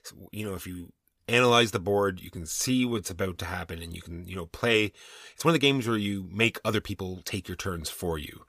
you know, if you Analyze the board, you can see what's about to happen, and you can, you know, play. It's one of the games where you make other people take your turns for you.